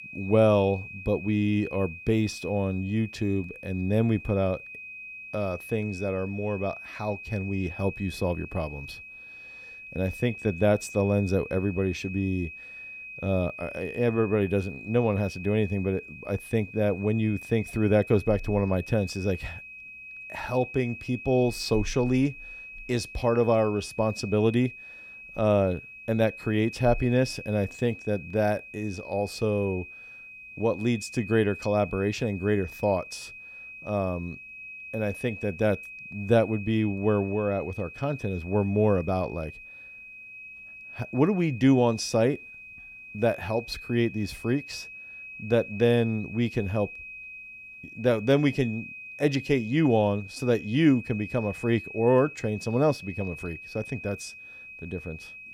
well but we are based on youtube and then we put out uh, things that are more about how can we help you solve your problems and i think that that's the lens that everybody should be uh, I, everybody doesn't no one has to do anything but it, i think that when you think through that goes back to one of my tents is like helping people socially is part of our responsibility uh, and that creates happiness and i think that that is also what leads to greater collaboration and greater thoughts um, and i think that that that would be where we're at with our content is we're more about like what do we do on site that helps create these freaks that then we can help that then we can educate you on so that you can become a freak or train someone else to become a freak so i think that's the difference